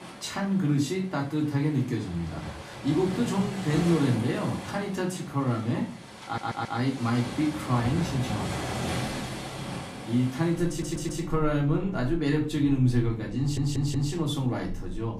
찬 그릇이 따뜻하게 느껴집니다.이 곡도 좀된 노래인데요.타니타 티커람의 (I might be crying) 신청합니다.이 타니타 티커람은 아주 매력적인 음색을 가진